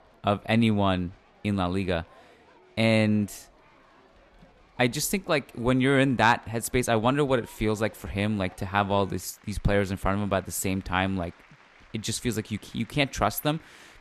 of anyone in la liga and i just think like when you're in that headspace i wonder what it feels like for him like to have all these these players in front of him but at the same time like it just feels like you you can't trust them